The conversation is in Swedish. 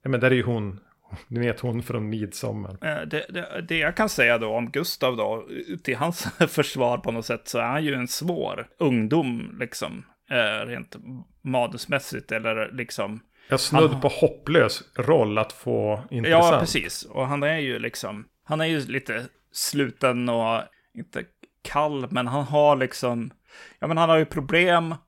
Ja, men där är ju hon... Du vet, hon från Midsommar. Eh, det, det, det jag kan säga då om Gustav då, till hans försvar på något sätt, så är han ju en svår ungdom liksom. Uh, rent madusmässigt eller liksom... Jag snudd han, på hopplös roll att få intressant. Ja, precis. Och han är ju liksom... Han är ju lite sluten och... Inte kall, men han har liksom... Ja, men han har ju problem